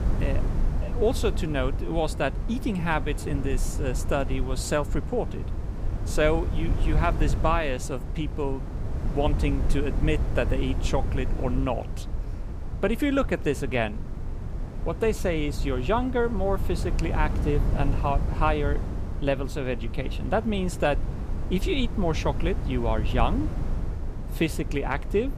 Uh, uh, also to note was that eating habits in this uh, study was self-reported. So you, you have this bias of people wanting to admit that they eat chocolate or not but if you look at this again what they say is you're younger more physically active and have higher levels of education that means that if you eat more chocolate you are young physically active